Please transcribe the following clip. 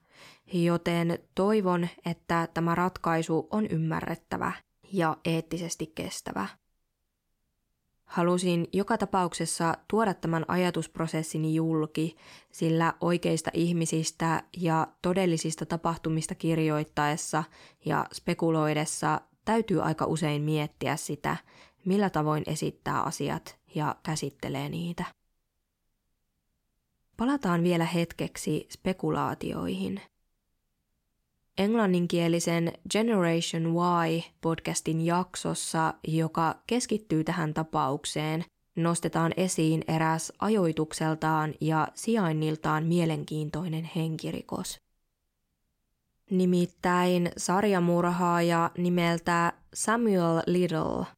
Joten toivon, että tämä ratkaisu on ymmärrettävä ja eettisesti kestävä. Halusin joka tapauksessa tuoda tämän ajatusprosessini julki, sillä oikeista ihmisistä ja todellisista tapahtumista kirjoittaessa ja spekuloidessa täytyy aika usein miettiä sitä, millä tavoin esittää asiat ja käsittelee niitä. Palataan vielä hetkeksi spekulaatioihin englanninkielisen Generation Y-podcastin jaksossa, joka keskittyy tähän tapaukseen, nostetaan esiin eräs ajoitukseltaan ja sijainniltaan mielenkiintoinen henkirikos. Nimittäin sarjamurhaaja nimeltä Samuel Little